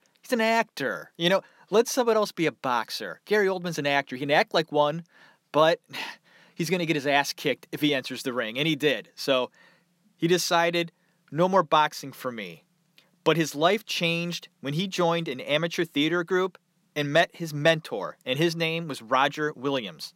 he's an actor. You know, let someone else be a boxer. Gary Oldman's an actor, he can act like one, but he's going to get his ass kicked if he enters the ring. And he did. So, he decided no more boxing for me. But his life changed when he joined an amateur theater group and met his mentor and his name was Roger Williams